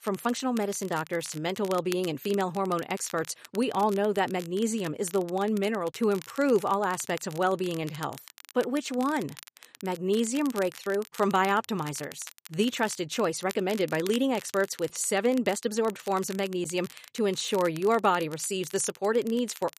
from functional medicine doctors to mental well-being and female hormone experts we all know that magnesium is the one mineral to improve all aspects of well-being and health but which one magnesium breakthrough from BiOptimizers. the trusted choice recommended by leading experts with 7 best absorbed forms of magnesium to ensure your body receives the support it needs for